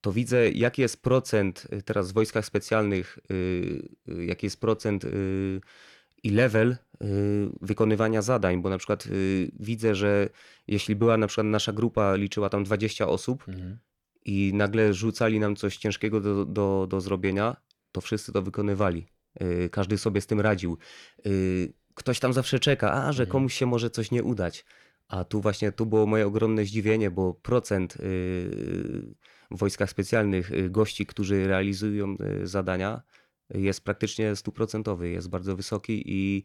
to widzę, jaki jest procent teraz w wojskach specjalnych, jaki jest procent i level wykonywania zadań, bo na przykład widzę, że jeśli była na przykład nasza grupa, liczyła tam 20 osób. Mhm. I nagle rzucali nam coś ciężkiego do, do, do zrobienia, to wszyscy to wykonywali. Każdy sobie z tym radził. Ktoś tam zawsze czeka, a że komuś się może coś nie udać. A tu właśnie, tu było moje ogromne zdziwienie, bo procent w wojskach specjalnych gości, którzy realizują zadania, jest praktycznie stuprocentowy, jest bardzo wysoki i